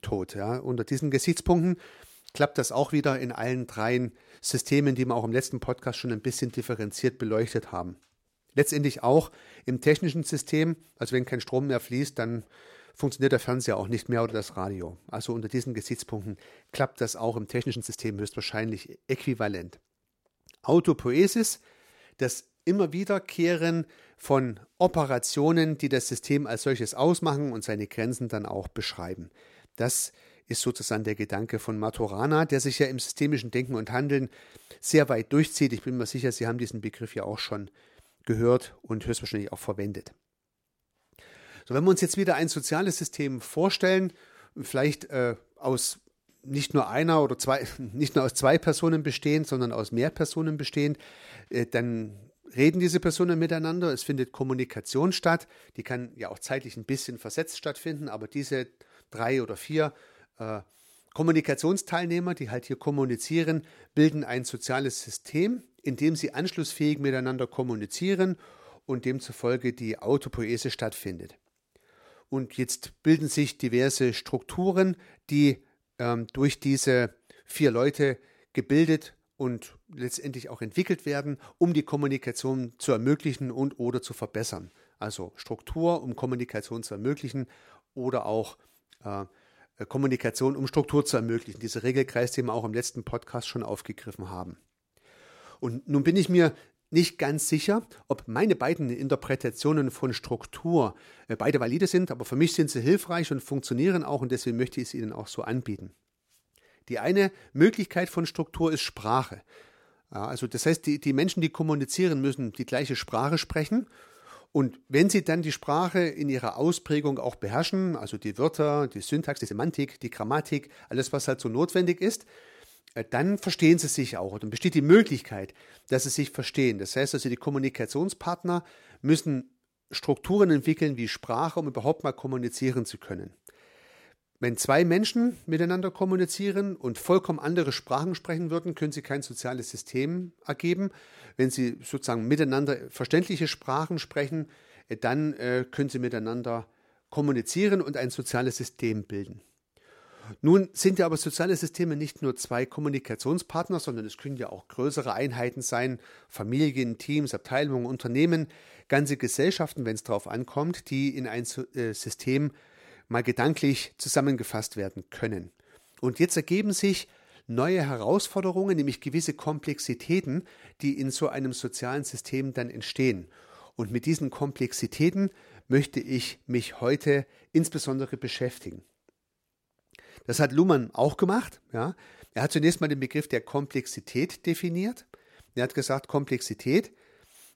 tot. Ja. Unter diesen Gesichtspunkten klappt das auch wieder in allen drei Systemen, die wir auch im letzten Podcast schon ein bisschen differenziert beleuchtet haben. Letztendlich auch im technischen System, also wenn kein Strom mehr fließt, dann funktioniert der Fernseher auch nicht mehr oder das Radio. Also unter diesen Gesichtspunkten klappt das auch im technischen System höchstwahrscheinlich äquivalent. Autopoesis, das immer wiederkehren von Operationen, die das System als solches ausmachen und seine Grenzen dann auch beschreiben. Das ist sozusagen der Gedanke von Maturana, der sich ja im systemischen Denken und Handeln sehr weit durchzieht. Ich bin mir sicher, Sie haben diesen Begriff ja auch schon gehört und höchstwahrscheinlich auch verwendet. Wenn wir uns jetzt wieder ein soziales System vorstellen, vielleicht äh, aus nicht nur einer oder zwei nicht nur aus zwei Personen bestehend, sondern aus mehr Personen bestehend, äh, dann reden diese Personen miteinander, es findet Kommunikation statt, die kann ja auch zeitlich ein bisschen versetzt stattfinden, aber diese drei oder vier äh, Kommunikationsteilnehmer, die halt hier kommunizieren, bilden ein soziales System, in dem sie anschlussfähig miteinander kommunizieren und demzufolge die Autopoese stattfindet. Und jetzt bilden sich diverse Strukturen, die ähm, durch diese vier Leute gebildet und letztendlich auch entwickelt werden, um die Kommunikation zu ermöglichen und oder zu verbessern. Also Struktur, um Kommunikation zu ermöglichen, oder auch äh, Kommunikation, um Struktur zu ermöglichen. Diese Regelkreis, die wir auch im letzten Podcast schon aufgegriffen haben. Und nun bin ich mir nicht ganz sicher, ob meine beiden Interpretationen von Struktur äh, beide valide sind, aber für mich sind sie hilfreich und funktionieren auch und deswegen möchte ich es ihnen auch so anbieten. Die eine Möglichkeit von Struktur ist Sprache. Ja, also, das heißt, die, die Menschen, die kommunizieren, müssen die gleiche Sprache sprechen und wenn sie dann die Sprache in ihrer Ausprägung auch beherrschen, also die Wörter, die Syntax, die Semantik, die Grammatik, alles, was halt so notwendig ist, Dann verstehen Sie sich auch. Und dann besteht die Möglichkeit, dass Sie sich verstehen. Das heißt, also die Kommunikationspartner müssen Strukturen entwickeln wie Sprache, um überhaupt mal kommunizieren zu können. Wenn zwei Menschen miteinander kommunizieren und vollkommen andere Sprachen sprechen würden, können Sie kein soziales System ergeben. Wenn Sie sozusagen miteinander verständliche Sprachen sprechen, dann können Sie miteinander kommunizieren und ein soziales System bilden. Nun sind ja aber soziale Systeme nicht nur zwei Kommunikationspartner, sondern es können ja auch größere Einheiten sein, Familien, Teams, Abteilungen, Unternehmen, ganze Gesellschaften, wenn es darauf ankommt, die in ein System mal gedanklich zusammengefasst werden können. Und jetzt ergeben sich neue Herausforderungen, nämlich gewisse Komplexitäten, die in so einem sozialen System dann entstehen. Und mit diesen Komplexitäten möchte ich mich heute insbesondere beschäftigen. Das hat Luhmann auch gemacht. Ja. Er hat zunächst mal den Begriff der Komplexität definiert. Er hat gesagt, Komplexität